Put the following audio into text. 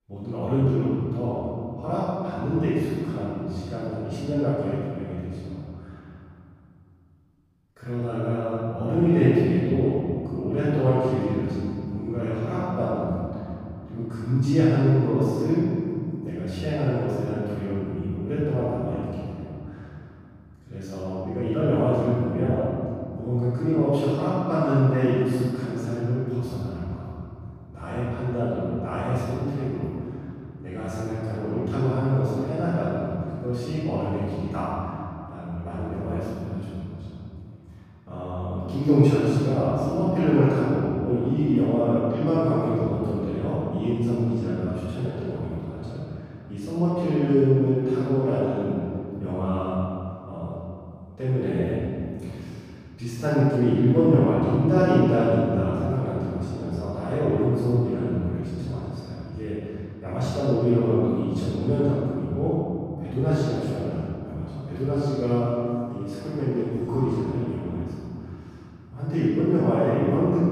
모든 어른들로부터 허락받는 데 익숙한 시간을 한 20년 가까이 보내게 되죠. 그러다가 어른이 된 뒤에도 그 오랫동안 길들여진 뭔가의 허락받는 것 그리고 금지하는 것을 내가 실행하는 것에 대한 두려움이 오랫동안 남아 있게 돼요 그래서 우리가 이런 영화들을 보면 무언가 끊임없이 허락받는 데 익숙한 삶을 벗어나는 것 나의 판단으로 나의 선택으로 내가 생각하는 옳다고 하는 것을 해나가는 것 그것이 어른의 길이다라는 걸 많은 영화에서 보여주는 거죠. 어, 김동철씨가 썸머 필름을 타고 오, 이 영화 일만관객 넘었던데요. 이은선 기자가 추천했던 영화이기도 하죠. 이 썸머 필름을 타고라는 영화 어, 때문에 비슷한 느낌의 일본 영화, 린다, 린다, 린다 생각난다고 하시면서 나의 오른손이라는 노래를 신청하셨어요. 이게 야마시타 노브이로 감독이 2005년 작품이고 베두나씨가 출연한 영화죠. 베두나씨가 이 스쿨밴드의 보컬이잖아요 이 영화에서 한때 일본 영화에 이런